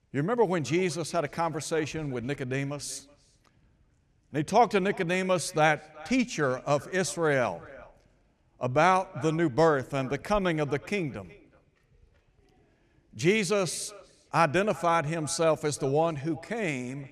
You remember when Jesus had a conversation with Nicodemus? And he talked to Nicodemus, that teacher of Israel, about the new birth and the coming of the kingdom. Jesus identified himself as the one who came